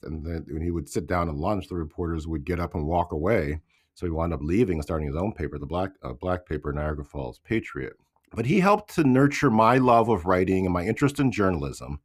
and when he would sit down and lunch, the reporters would get up and walk away. So he wound up leaving and starting his own paper, the black, uh, black paper, Niagara Falls Patriot. But he helped to nurture my love of writing and my interest in journalism.